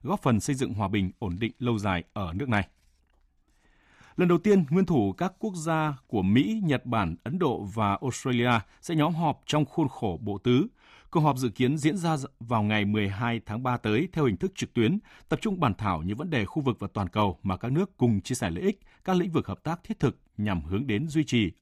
góp phần xây dựng hòa bình ổn định lâu dài ở nước này. Lần đầu tiên, nguyên thủ các quốc gia của Mỹ, Nhật Bản, Ấn Độ và Australia sẽ nhóm họp trong khuôn khổ bộ tứ. Cuộc họp dự kiến diễn ra vào ngày 12 tháng 3 tới theo hình thức trực tuyến, tập trung bàn thảo những vấn đề khu vực và toàn cầu mà các nước cùng chia sẻ lợi ích, các lĩnh vực hợp tác thiết thực nhằm hướng đến duy trì